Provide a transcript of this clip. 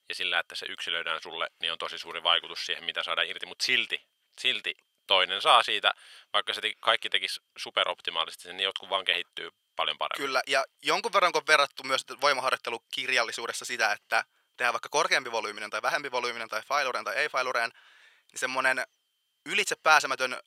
ja sillä, että se yksilöidään sulle, niin on tosi suuri vaikutus siihen, mitä saadaan irti, mutta silti silti toinen saa siitä, vaikka se kaikki tekisi superoptimaalisesti, niin jotkut vaan kehittyy paljon paremmin. Kyllä, ja jonkun verran kun on verrattu myös voimaharjoittelukirjallisuudessa sitä, että tehdään vaikka korkeampi volyyminen tai vähempi volyyminen tai failureen tai ei-failureen, niin semmoinen ylitse pääsemätön